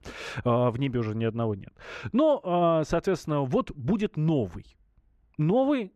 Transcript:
В небе уже ни одного нет. Но, соответственно, вот будет новый.